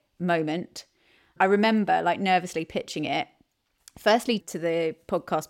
moment. I remember like nervously pitching it, firstly to the podcast